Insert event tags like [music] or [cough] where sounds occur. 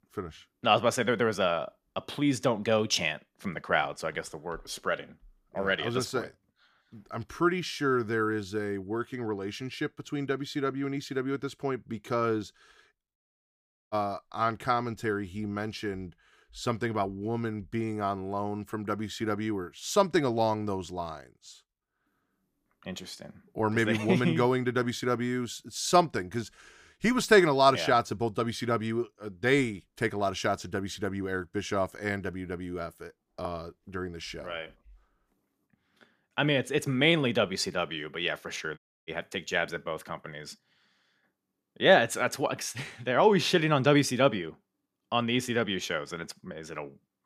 Finish. no i was about to say there, there was a a please don't go chant from the crowd so i guess the word was spreading already I was say, i'm pretty sure there is a working relationship between wcw and ecw at this point because on commentary he mentioned something about woman being on loan from wcw or something along those lines interesting or Does maybe they- woman [laughs] going to wcw something because he was taking a lot of yeah. shots at both WCW. Uh, they take a lot of shots at WCW. Eric Bischoff and WWF uh, during the show. Right. I mean, it's it's mainly WCW, but yeah, for sure they definitely had to take jabs at both companies. Yeah, it's that's what they're always shitting on WCW on the ECW shows, and it's is it a